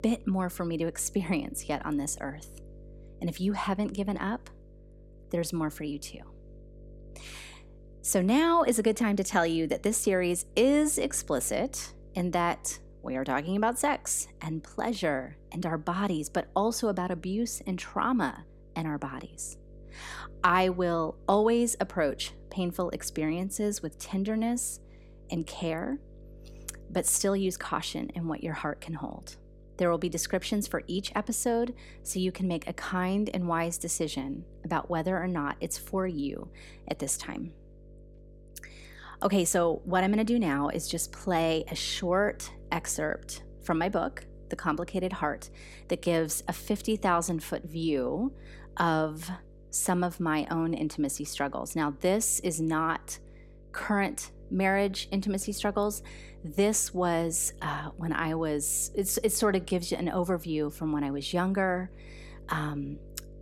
bit more for me to experience yet on this earth. And if you haven't given up, there's more for you too. So now is a good time to tell you that this series is explicit in that we are talking about sex and pleasure and our bodies, but also about abuse and trauma in our bodies. I will always approach painful experiences with tenderness and care, but still use caution in what your heart can hold. There will be descriptions for each episode so you can make a kind and wise decision about whether or not it's for you at this time. Okay, so what I'm going to do now is just play a short excerpt from my book, The Complicated Heart, that gives a 50,000 foot view of. Some of my own intimacy struggles. Now, this is not current marriage intimacy struggles. This was uh, when I was, it's, it sort of gives you an overview from when I was younger um,